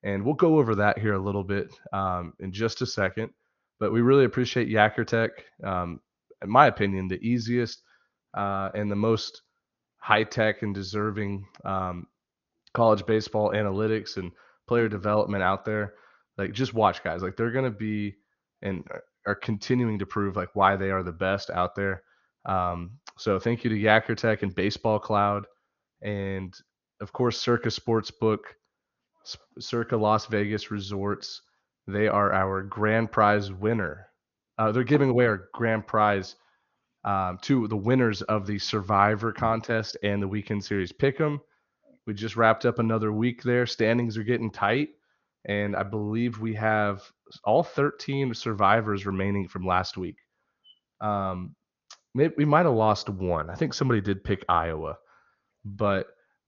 and we'll go over that here a little bit um, in just a second but we really appreciate Yakker tech um, in my opinion the easiest uh, and the most high-tech and deserving um, college baseball analytics and player development out there like just watch guys like they're gonna be and are continuing to prove like why they are the best out there um, so thank you to Yakker Tech and Baseball Cloud, and of course, sports Sportsbook, S- Circa Las Vegas Resorts. They are our grand prize winner. Uh, they're giving away our grand prize, um, to the winners of the Survivor Contest and the Weekend Series. Pick them. We just wrapped up another week there. Standings are getting tight, and I believe we have all 13 survivors remaining from last week. Um, we might have lost one. I think somebody did pick Iowa, but